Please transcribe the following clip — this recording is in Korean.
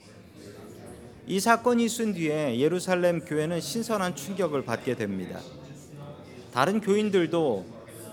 이 사건이 있은 뒤에 예루살렘 교회는 신선한 충격을 받게 됩니다. 다른 교인들도